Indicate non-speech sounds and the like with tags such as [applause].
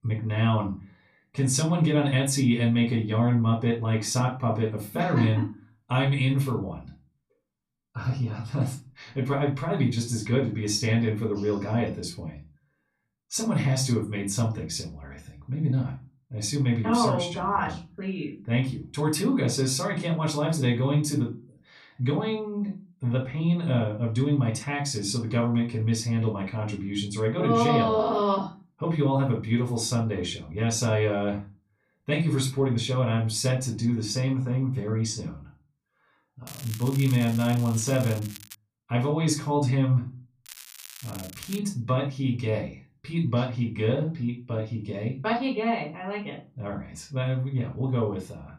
McNown. Can someone get on Etsy and make a yarn Muppet like sock puppet of Fetterman? [laughs] I'm in for one. Uh, yeah, that's, it'd, pro- it'd probably be just as good to be a stand in for the real guy at this point. Someone has to have made something similar, I think. Maybe not. I assume maybe oh, searched gosh, you searched. Oh gosh, please! Thank you. Tortuga says, "Sorry, can't watch live today. Going to the, going the pain uh, of doing my taxes so the government can mishandle my contributions, or I go to oh. jail." Hope you all have a beautiful Sunday show. Yes, I. Uh, thank you for supporting the show, and I'm set to do the same thing very soon. Uh, Boogeyman nine one seven. I've always called him uh, Pete, but he' gay. Pete, but he good Pete, but he gay, but he gay. I like it. All right. Yeah. We'll go with, uh,